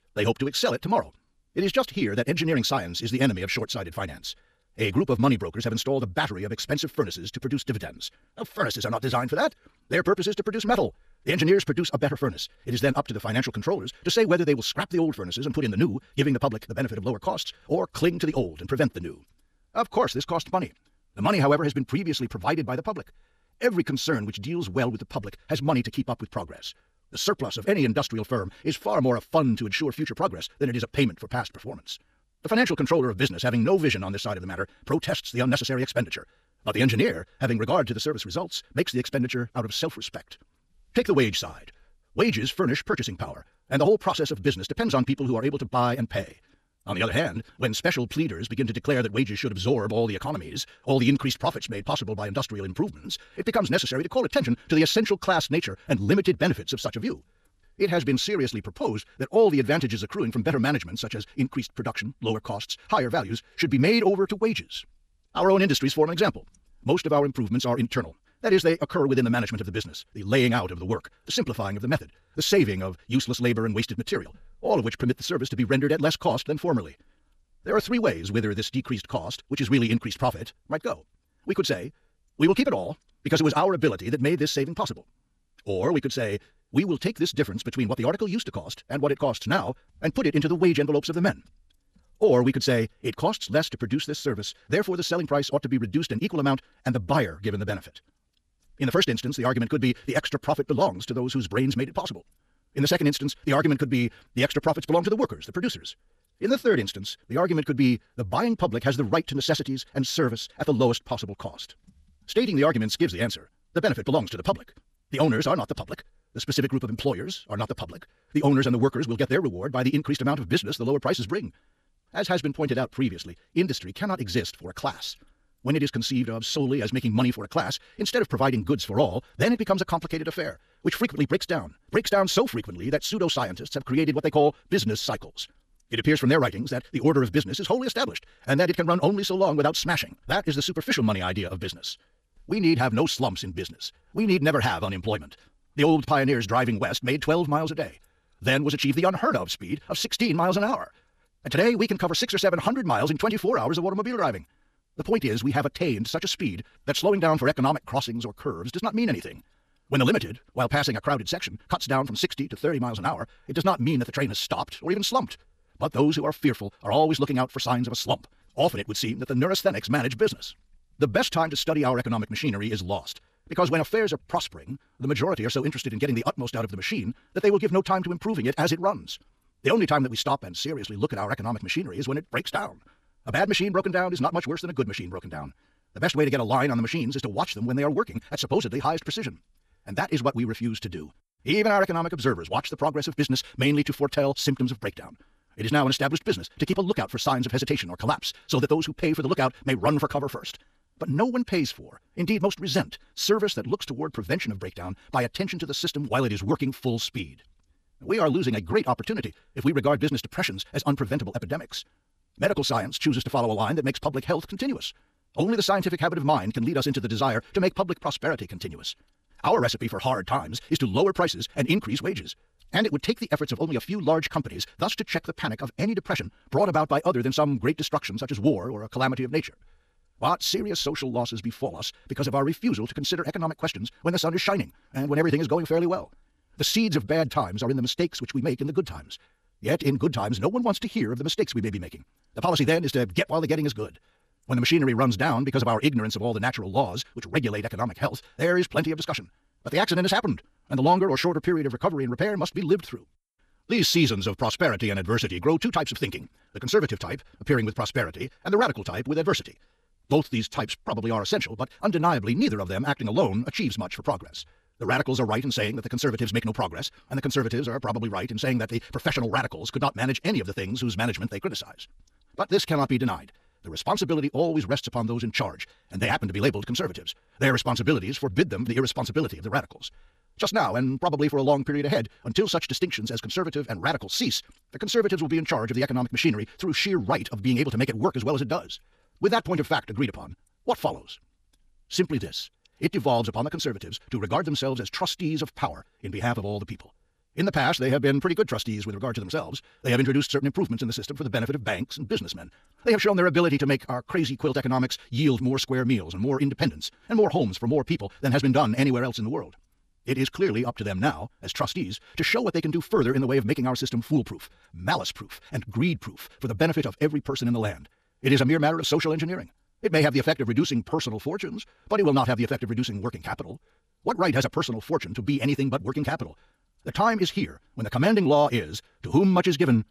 They hope to excel it tomorrow. It is just here that engineering science is the enemy of short-sighted finance. A group of money brokers have installed a battery of expensive furnaces to produce dividends. Now furnaces are not designed for that. Their purpose is to produce metal. The engineers produce a better furnace. It is then up to the financial controllers to say whether they will scrap the old furnaces and put in the new, giving the public the benefit of lower costs, or cling to the old and prevent the new. Of course, this costs money. The money, however, has been previously provided by the public. Every concern which deals well with the public has money to keep up with progress. The surplus of any industrial firm is far more a fund to ensure future progress than it is a payment for past performance. The financial controller of business, having no vision on this side of the matter, protests the unnecessary expenditure. But the engineer, having regard to the service results, makes the expenditure out of self respect. Take the wage side: wages furnish purchasing power and the whole process of business depends on people who are able to buy and pay. On the other hand, when special pleaders begin to declare that wages should absorb all the economies, all the increased profits made possible by industrial improvements, it becomes necessary to call attention to the essential class nature and limited benefits of such a view it has been seriously proposed that all the advantages accruing from better management, such as increased production, lower costs, higher values, should be made over to wages. Our own industries form an example. Most of our improvements are internal; that is, they occur within the management of the business, the laying out of the work, the simplifying of the method, the saving of useless labour and wasted material all of which permit the service to be rendered at less cost than formerly. There are three ways whither this decreased cost, which is really increased profit, might go. We could say, We will keep it all because it was our ability that made this saving possible. Or we could say, We will take this difference between what the article used to cost and what it costs now and put it into the wage envelopes of the men. Or we could say, it costs less to produce this service, therefore the selling price ought to be reduced an equal amount and the buyer given the benefit. In the first instance, the argument could be the extra profit belongs to those whose brains made it possible. In the second instance, the argument could be the extra profits belong to the workers, the producers. In the third instance, the argument could be the buying public has the right to necessities and service at the lowest possible cost. Stating the arguments gives the answer. The benefit belongs to the public. The owners are not the public. The specific group of employers are not the public. The owners and the workers will get their reward by the increased amount of business the lower prices bring. As has been pointed out previously, industry cannot exist for a class. When it is conceived of solely as making money for a class, instead of providing goods for all, then it becomes a complicated affair which frequently breaks down breaks down so frequently that pseudo-scientists have created what they call business cycles it appears from their writings that the order of business is wholly established and that it can run only so long without smashing that is the superficial money idea of business we need have no slumps in business we need never have unemployment the old pioneers driving west made 12 miles a day then was achieved the unheard of speed of sixteen miles an hour. And today we can cover six or seven hundred miles in twenty four hours of automobile driving. The point is, we have attained such a speed that slowing down for economic crossings or curves does not mean anything. When the limited, while passing a crowded section, cuts down from sixty to thirty miles an hour, it does not mean that the train has stopped or even slumped. But those who are fearful are always looking out for signs of a slump. Often it would seem that the neurasthenics manage business. The best time to study our economic machinery is lost, because when affairs are prospering, the majority are so interested in getting the utmost out of the machine that they will give no time to improving it as it runs. The only time that we stop and seriously look at our economic machinery is when it breaks down. A bad machine broken down is not much worse than a good machine broken down. The best way to get a line on the machines is to watch them when they are working at supposedly highest precision. And that is what we refuse to do. Even our economic observers watch the progress of business mainly to foretell symptoms of breakdown. It is now an established business to keep a lookout for signs of hesitation or collapse, so that those who pay for the lookout may run for cover first. But no one pays for indeed most resent service that looks toward prevention of breakdown by attention to the system while it is working full speed. We are losing a great opportunity if we regard business depressions as unpreventable epidemics. Medical science chooses to follow a line that makes public health continuous. Only the scientific habit of mind can lead us into the desire to make public prosperity continuous. Our recipe for hard times is to lower prices and increase wages, and it would take the efforts of only a few large companies thus to check the panic of any depression brought about by other than some great destruction such as war or a calamity of nature. But serious social losses befall us because of our refusal to consider economic questions when the sun is shining and when everything is going fairly well. The seeds of bad times are in the mistakes which we make in the good times. Yet in good times no one wants to hear of the mistakes we may be making. The policy then is to get while the getting is good. When the machinery runs down because of our ignorance of all the natural laws which regulate economic health, there is plenty of discussion. But the accident has happened, and the longer or shorter period of recovery and repair must be lived through. These seasons of prosperity and adversity grow two types of thinking, the conservative type appearing with prosperity, and the radical type with adversity. Both these types probably are essential, but undeniably neither of them, acting alone, achieves much for progress. The radicals are right in saying that the conservatives make no progress, and the conservatives are probably right in saying that the "professional radicals" could not manage any of the things whose management they criticize. But this cannot be denied: the responsibility always rests upon those in charge, and they happen to be labeled conservatives; their responsibilities forbid them the irresponsibility of the radicals. Just now, and probably for a long period ahead, until such distinctions as conservative and radical cease, the conservatives will be in charge of the economic machinery through sheer right of being able to make it work as well as it does. With that point of fact agreed upon, what follows? Simply this: it devolves upon the Conservatives to regard themselves as trustees of power in behalf of all the people. In the past, they have been pretty good trustees with regard to themselves. They have introduced certain improvements in the system for the benefit of banks and businessmen. They have shown their ability to make our crazy quilt economics yield more square meals, and more independence, and more homes for more people than has been done anywhere else in the world. It is clearly up to them now, as trustees, to show what they can do further in the way of making our system foolproof, malice proof, and greed proof for the benefit of every person in the land. It is a mere matter of social engineering. It may have the effect of reducing personal fortunes, but it will not have the effect of reducing working capital. What right has a personal fortune to be anything but working capital? The time is here when the commanding law is, to whom much is given,